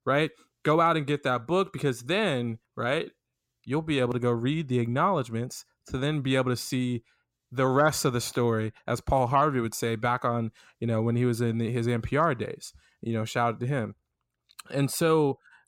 right? Go out and get that book because then, right, you'll be able to go read the acknowledgements to then be able to see the rest of the story, as Paul Harvey would say back on, you know, when he was in the, his NPR days, you know, shout out to him. And so, yeah.